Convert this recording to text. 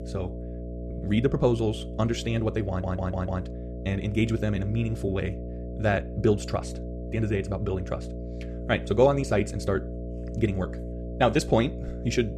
So read the proposals, understand what they want, and engage with them in a meaningful way that builds trust. At the end of the day, it's about building trust. All right, so go on these sites and start getting work. Now, at this point, you should